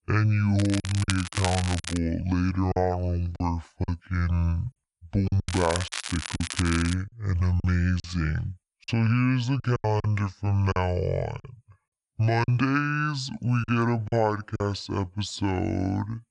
and you hold me accountable later on when we're fucking bombastic okay and amazing so here's the calendar from now on mondays we get a podcast episode